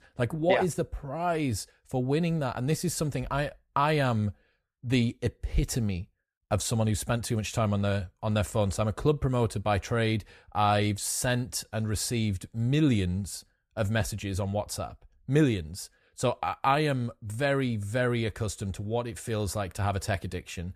like what yeah. is the prize for winning that and this is something i i am the epitome of someone who spent too much time on their on their phone so I'm a club promoter by trade I've sent and received millions of messages on WhatsApp millions so I am very, very accustomed to what it feels like to have a tech addiction.